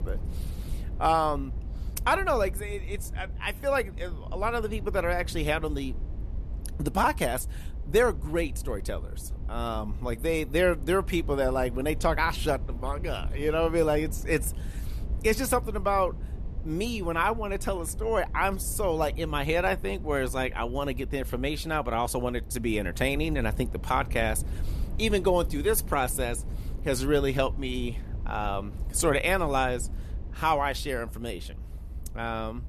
Um, I don't know, like, it, it's, I, I feel like a lot of the people that are actually had on the the podcast, they're great storytellers. Um, like they, they're, they're people that like when they talk, I shut the fuck up, you know what I mean? Like it's, it's, it's just something about me when I want to tell a story, I'm so like in my head, I think, whereas like, I want to get the information out, but I also want it to be entertaining. And I think the podcast even going through this process has really helped me, um, sort of analyze how I share information. Um,